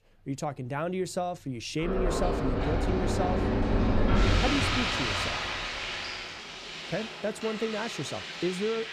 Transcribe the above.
Are you talking down to yourself? Are you shaming yourself? Are you guilting yourself? How do you speak to yourself? Okay? That's one thing to ask yourself. Is there